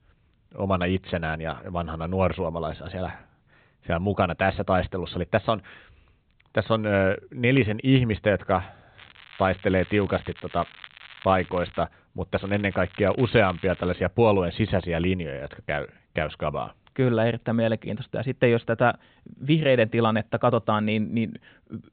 omana itsenään ja vanhana nuorisuomalaisena siellä, siellä mukana tässä taistelussa. Eli tässä on, tässä on nelisen ihmistä, jotka taistelee tiukasti tuota paikoista. Mutta tässä on ennen kaikkea useampia tällaisia puolueen sisäisiä linjoja, jotka käy, käy Kyllä, erittäin mielenkiintoista. Ja sitten jos tätä vihreiden tilannetta katsotaan, niin, niin –